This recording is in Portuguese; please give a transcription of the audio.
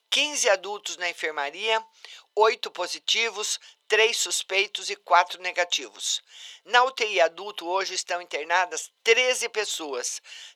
15 adultos na enfermaria, 8 positivos. Três suspeitos e quatro negativos. Na UTI adulto hoje estão internadas 13 pessoas.